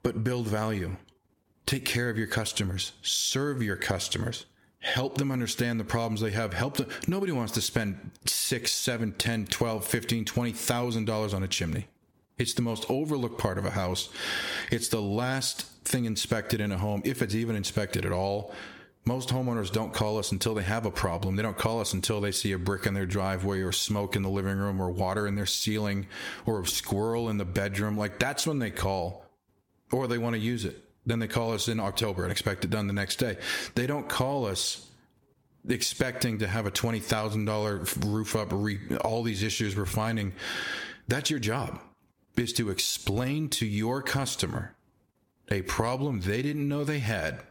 But build value, take care of your customers, serve your customers, help them understand the problems they have. Help them. Nobody wants to spend six, seven, ten, twelve, fifteen, twenty thousand dollars on a chimney. It's the most overlooked part of a house. It's the last thing inspected in a home, if it's even inspected at all. Most homeowners don't call us until they have a problem. They don't call us until they see a brick in their driveway or smoke in the living room or water in their ceiling or a squirrel in the bedroom. Like that's when they call or they want to use it. Then they call us in October and expect it done the next day. They don't call us expecting to have a $20,000 roof up, re- all these issues we're finding. That's your job is to explain to your customer a problem they didn't know they had.